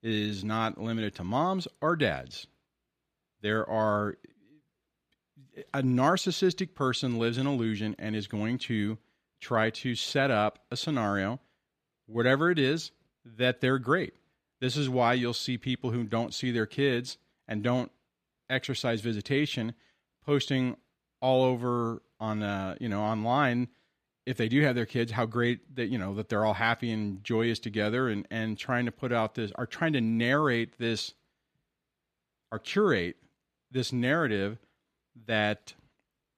is not limited to moms or dads. There are a narcissistic person lives in illusion and is going to try to set up a scenario whatever it is that they're great this is why you'll see people who don't see their kids and don't exercise visitation posting all over on uh, you know online if they do have their kids how great that you know that they're all happy and joyous together and and trying to put out this are trying to narrate this or curate this narrative that